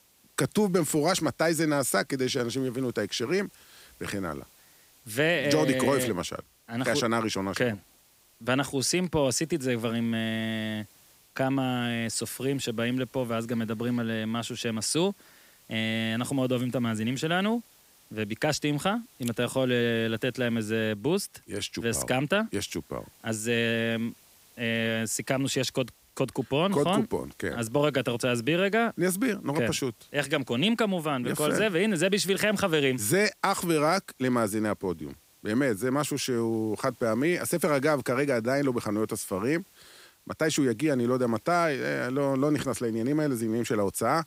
במפורש מתי זה נעשה, כדי שאנשים יבינו את ההקשרים, וכן הלאה. ו- ג'ורדי uh, קרויף uh, למשל, אנחנו... אחרי השנה הראשונה okay. שלנו. כן, okay. ואנחנו עושים פה, עשיתי את זה כבר עם uh, כמה uh, סופרים שבאים לפה, ואז גם מדברים על uh, משהו שהם עשו. Uh, אנחנו מאוד אוהבים את המאזינים שלנו. וביקשתי ממך, אם אתה יכול לתת להם איזה בוסט. יש צ'ופר. והסכמת? יש צ'ופר. אז אה, אה, סיכמנו שיש קוד, קוד קופון, קוד נכון? קוד קופון, כן. אז בוא רגע, אתה רוצה להסביר רגע? אני אסביר, נורא כן. פשוט. איך גם קונים כמובן יפה. וכל זה, והנה, זה בשבילכם, חברים. זה אך ורק למאזיני הפודיום. באמת, זה משהו שהוא חד פעמי. הספר, אגב, כרגע עדיין לא בחנויות הספרים. מתי שהוא יגיע, אני לא יודע מתי, לא, לא, לא נכנס לעניינים האלה, זה עניינים של ההוצאה.